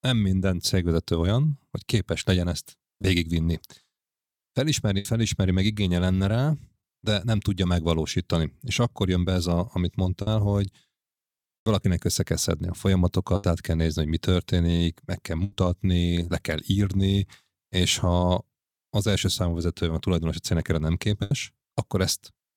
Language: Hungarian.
nem minden cégvezető olyan, hogy képes legyen ezt végigvinni. Felismeri, felismeri, meg igénye lenne rá, de nem tudja megvalósítani. És akkor jön be ez, a, amit mondtál, hogy, hogy valakinek össze a folyamatokat, tehát kell nézni, hogy mi történik, meg kell mutatni, le kell írni, és ha az első számú vezető a tulajdonos cégnek erre nem képes, akkor ezt